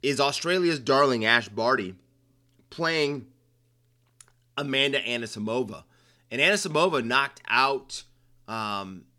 is Australia's darling Ash Barty playing Amanda Anisimova, and Anisimova knocked out um,